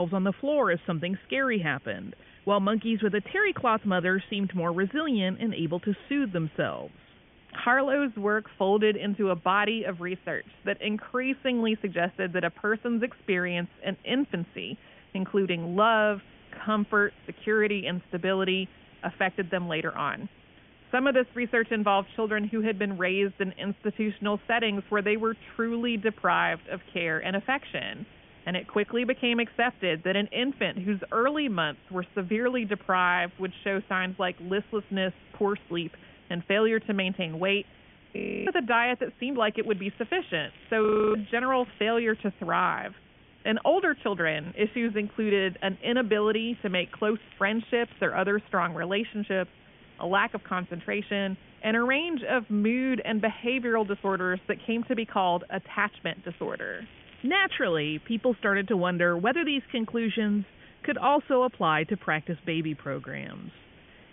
on the floor if something scary happened while monkeys with a terry cloth mother seemed more resilient and able to soothe themselves. harlow's work folded into a body of research that increasingly suggested that a person's experience in infancy including love comfort security and stability affected them later on. Some of this research involved children who had been raised in institutional settings where they were truly deprived of care and affection. And it quickly became accepted that an infant whose early months were severely deprived would show signs like listlessness, poor sleep, and failure to maintain weight, with a diet that seemed like it would be sufficient. So, a general failure to thrive. In older children, issues included an inability to make close friendships or other strong relationships. A lack of concentration, and a range of mood and behavioral disorders that came to be called attachment disorder. Naturally, people started to wonder whether these conclusions could also apply to practice baby programs.